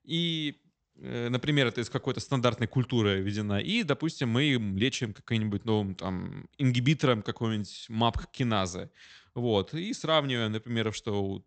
и например, это из какой-то стандартной культуры введено, и, допустим, мы им лечим каким-нибудь новым там, ингибитором какой-нибудь мапкиназы вот. И сравнивая, например, что у,